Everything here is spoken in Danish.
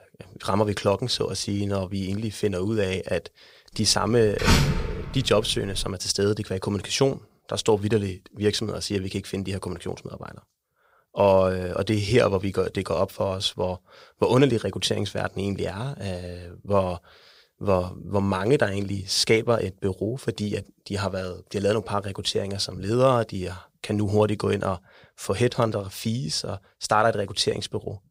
rammer vi klokken, så at sige, når vi egentlig finder ud af, at de samme øh, de jobsøgende, som er til stede, det kan være i kommunikation, der står vidderligt virksomheder og siger, at vi kan ikke finde de her kommunikationsmedarbejdere. Og, øh, og det er her, hvor vi gør, det går op for os, hvor, hvor underlig rekrutteringsverdenen egentlig er, øh, hvor, hvor, hvor mange, der egentlig skaber et bureau, fordi at de, har været, de har lavet nogle par rekrutteringer som ledere, de kan nu hurtigt gå ind og få headhunter og fees og starte et rekrutteringsbureau.